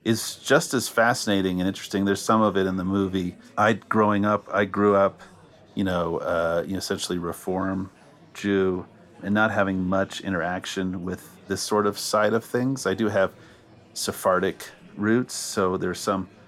is just as fascinating and interesting. There's some of it in the movie. I growing up, I grew up, you know, uh, you know, essentially Reform Jew and not having much interaction with this sort of side of things. I do have Sephardic roots. So there's some